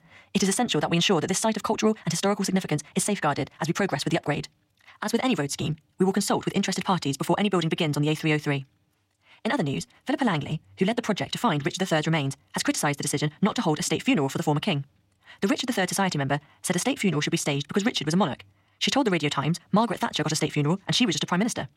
It is essential that we ensure that this site of cultural and historical significance is safeguarded as we progress with the upgrade. As with any road scheme, We will consult with interested parties before any building begins on the A303. In other news, Philippa Langley, who led the project to find Richard III's remains, has criticised the decision not to hold a state funeral for the former king. The Richard III Society member said a state funeral should be staged because Richard was a monarch. She told the Radio Times Margaret Thatcher got a state funeral and she was just a prime minister.